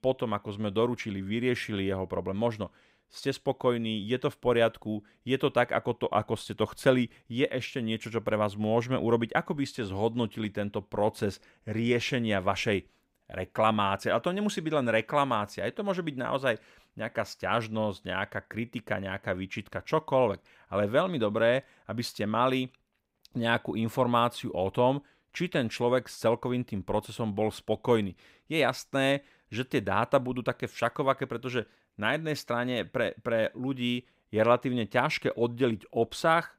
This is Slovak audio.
potom, ako sme doručili, vyriešili jeho problém. Možno ste spokojní, je to v poriadku, je to tak, ako, to, ako ste to chceli, je ešte niečo, čo pre vás môžeme urobiť, ako by ste zhodnotili tento proces riešenia vašej reklamácie. A to nemusí byť len reklamácia, aj to môže byť naozaj nejaká stiažnosť, nejaká kritika, nejaká výčitka, čokoľvek. Ale veľmi dobré, aby ste mali nejakú informáciu o tom, či ten človek s celkovým tým procesom bol spokojný. Je jasné, že tie dáta budú také všakovaké, pretože na jednej strane pre, pre ľudí je relatívne ťažké oddeliť obsah